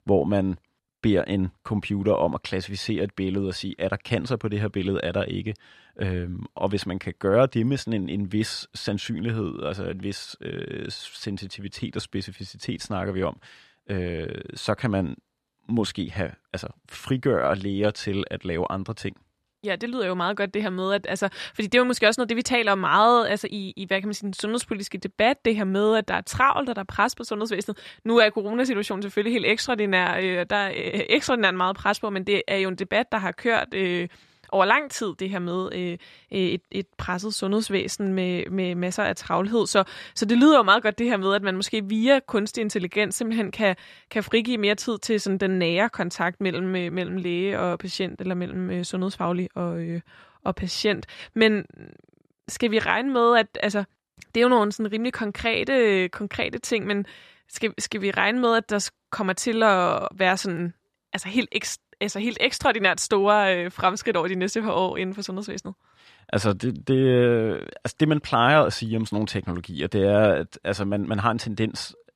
hvor man beder en computer om at klassificere et billede og sige, er der cancer på det her billede, er der ikke. Øhm, og hvis man kan gøre det med sådan en, en vis sandsynlighed, altså en vis øh, sensitivitet og specificitet, snakker vi om, øh, så kan man måske have altså frigøre læger til at lave andre ting. Ja, det lyder jo meget godt, det her med, at altså, fordi det er måske også noget, det vi taler om meget altså, i, i hvad kan man sige, sundhedspolitiske debat, det her med, at der er travlt, og der er pres på sundhedsvæsenet. Nu er coronasituationen selvfølgelig helt ekstraordinær, øh, der er øh, ekstraordinært meget pres på, men det er jo en debat, der har kørt øh over lang tid, det her med øh, et, et, presset sundhedsvæsen med, med masser af travlhed. Så, så, det lyder jo meget godt, det her med, at man måske via kunstig intelligens simpelthen kan, kan frigive mere tid til sådan, den nære kontakt mellem, mellem læge og patient, eller mellem øh, sundhedsfaglig og, øh, og patient. Men skal vi regne med, at altså, det er jo nogle sådan rimelig konkrete, konkrete ting, men skal, skal vi regne med, at der kommer til at være sådan, altså helt ekstra Altså helt ekstraordinært store øh, fremskridt over de næste par år inden for sundhedsvæsenet? Altså det, det, altså det man plejer at sige om sådan nogle teknologier, det er, at altså man, man har en tendens